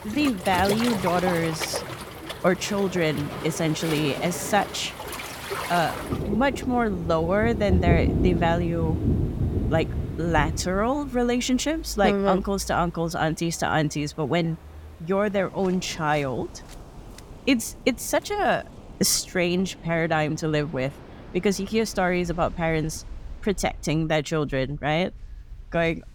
they value daughters or children essentially as such, uh, much more lower than their they value like lateral relationships, like mm-hmm. uncles to uncles, aunties to aunties. But when you're their own child, it's it's such a a strange paradigm to live with because you hear stories about parents protecting their children right going